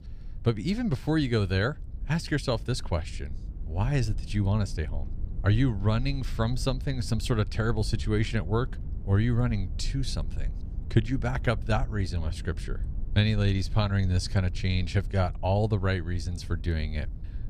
But even before you go there, ask yourself this question. Why is it that you want to stay home? Are you running from something, some sort of terrible situation at work, or are you running to something? Could you back up that reason with scripture? Many ladies pondering this kind of change have got all the right reasons for doing it.